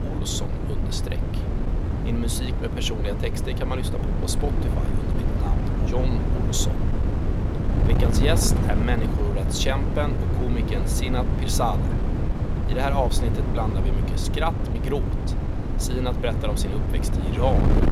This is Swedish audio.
Olsson Min musik med personliga texter kan man lyssna på på Spotify under mitt namn John Olsson. Veckans gäst är människorättskämpen och komikern Sinat Pirzadeh. I det här avsnittet blandar vi mycket skratt med gråt. Sinat berättar om sin uppväxt i Iran,